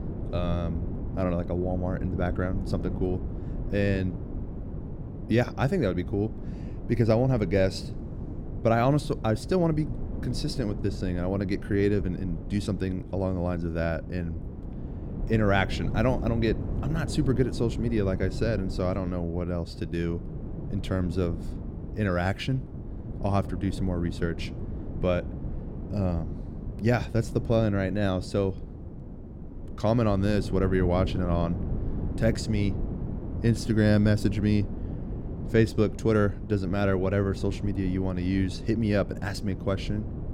Um, I don't know, like a Walmart in the background, something cool. And yeah, I think that would be cool because I won't have a guest, but I honestly I still want to be consistent with this thing. I want to get creative and, and do something along the lines of that and interaction. I don't I don't get I'm not super good at social media, like I said, and so I don't know what else to do in terms of interaction. I'll have to do some more research. But um yeah, that's the plan right now. So comment on this, whatever you're watching it on. text me, instagram, message me, facebook, twitter, doesn't matter, whatever social media you want to use, hit me up and ask me a question.